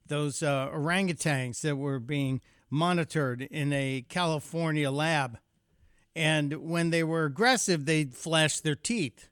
those uh, orangutans that were being monitored in a California lab. And when they were aggressive, they'd flash their teeth